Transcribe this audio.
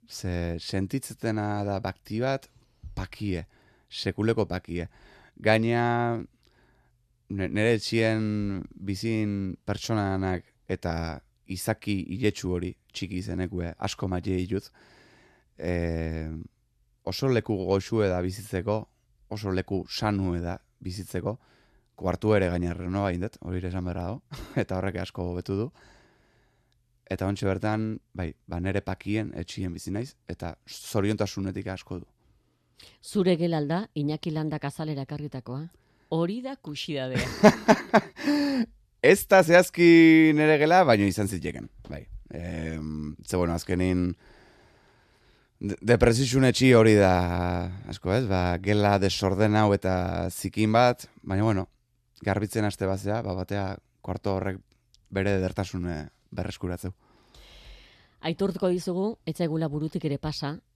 Ze sentitzetena da bakti bat, pakie, sekuleko pakie. Gaina nire etxien bizin pertsonanak eta izaki iretsu hori txiki zeneku asko maite dituz. E, oso leku goxue da bizitzeko, oso leku sanue da bizitzeko kuartu ere gaina erreno bain dut, hori ere esan behar eta horrek asko hobetu du. Eta hontxe bertan, bai, ba, nere pakien, etxien bizi naiz eta zoriontasunetik asko du. Zure gelalda, Iñaki landak azalera karritakoa, hori eh? da kusida dea. ez da zehazki nere gela, baina izan zitzeken. Bai. E, ze, bueno, azkenin, De, -de precision etxi hori da asko, ez? Ba, gela desordenau eta zikin bat, baina bueno, garbitzen aste bazea, ba batea kuarto horrek bere edertasun de berreskuratzeu. Aitortuko dizugu etzaigula burutik ere pasa,